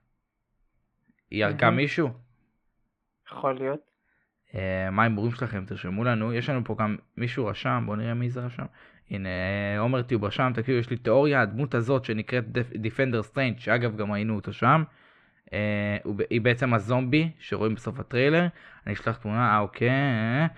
היא גם מישהו. יכול להיות. Uh, מה ההימורים שלכם תרשמו לנו יש לנו פה גם מישהו רשם בוא נראה מי זה רשם הנה עומר תהיו רשם תקשיבו יש לי תיאוריה הדמות הזאת שנקראת דיפנדר Def- סטריינג שאגב גם ראינו אותה שם. Uh, הוא, היא בעצם הזומבי שרואים בסוף הטריילר אני אשלח תמונה אה אוקיי